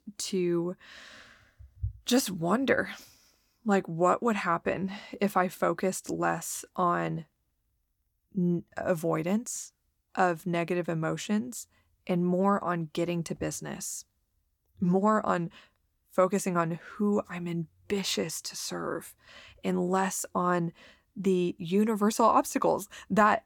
to just wonder like, what would happen if I focused less on avoidance of negative emotions and more on getting to business, more on focusing on who i'm ambitious to serve and less on the universal obstacles that